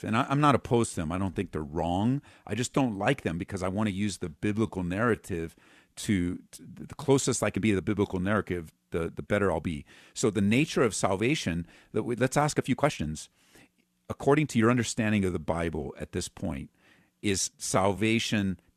And I, I'm not opposed to them. I don't think they're wrong. I just don't like them because I want to use the biblical narrative to, to the closest I can be to the biblical narrative, the, the better I'll be. So, the nature of salvation, let's ask a few questions. According to your understanding of the Bible at this point, is salvation